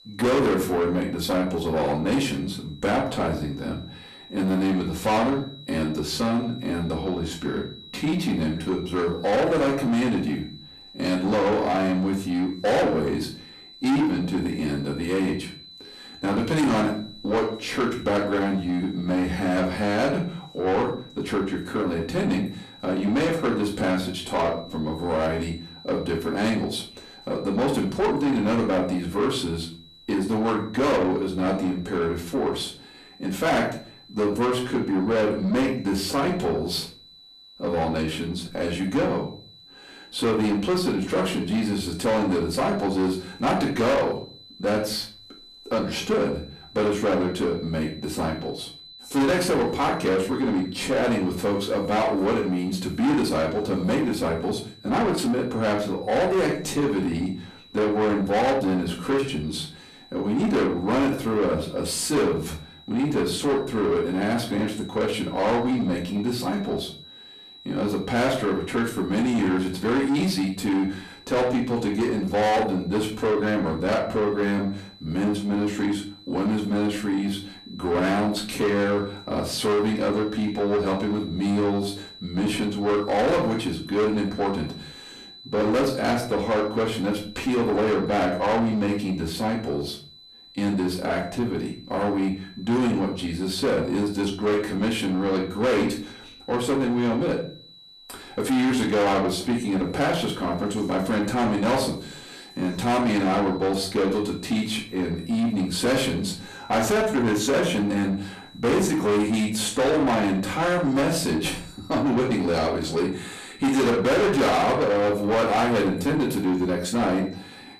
"Go therefore and make disciples of all nations, baptizing them in the name of the Father and the Son and the Holy Spirit, teaching them to observe all that I commanded you, and lo I am with you always even to the end of the age." Now depending on what church background you may have had or the church you're currently attending, uh, you may have heard this passage taught from a variety of Of different angles. Uh, The most important thing to note about these verses is the word go is not the imperative force. In fact, the verse could be read, Make disciples of all nations as you go. So the implicit instruction Jesus is telling the disciples is not to go, that's understood, but it's rather to make disciples. For the next several podcasts, we're going to be chatting with folks about what it means to be a disciple, to make disciples. And I would submit perhaps of all the activity that we're involved in as Christians, we need to run it through a, a sieve. We need to sort through it and ask and answer the question, are we making disciples? You know, as a pastor of a church for many years, it's very easy to tell people to get involved in this program or that program, men's ministries. Women's ministries, grounds care, uh, serving other people, helping with meals, missions work, all of which is good and important. But let's ask the hard question. Let's peel the layer back. Are we making disciples in this activity? Are we doing what Jesus said? Is this great commission really great or something we omit? A few years ago, I was speaking at a pastor's conference with my friend Tommy Nelson. And Tommy and I were both scheduled to teach in evening sessions. I sat through his session, and basically, he stole my entire message, unwittingly, obviously. He did a better job of what I had intended to do the next night,